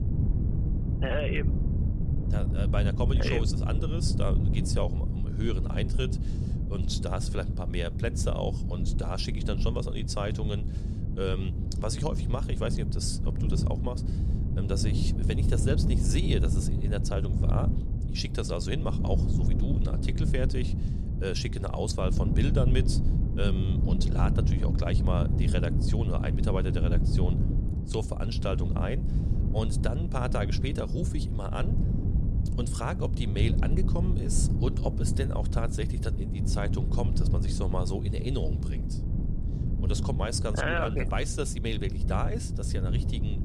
Ja, eben. Da, äh, bei einer Comedy Show ja, ist das anderes. Da geht es ja auch um, um höheren Eintritt. Und da hast du vielleicht ein paar mehr Plätze auch. Und da schicke ich dann schon was an die Zeitungen. Ähm, was ich häufig mache, ich weiß nicht, ob, das, ob du das auch machst, ähm, dass ich, wenn ich das selbst nicht sehe, dass es in der Zeitung war, ich schicke das also hin, mache auch so wie du einen Artikel fertig, äh, schicke eine Auswahl von Bildern mit ähm, und lade natürlich auch gleich mal die Redaktion oder einen Mitarbeiter der Redaktion zur Veranstaltung ein. Und dann ein paar Tage später rufe ich immer an und frag ob die Mail angekommen ist und ob es denn auch tatsächlich dann in die Zeitung kommt dass man sich so mal so in Erinnerung bringt und das kommt meist ganz gut ja, okay. an du weißt du dass die Mail wirklich da ist dass sie an der richtigen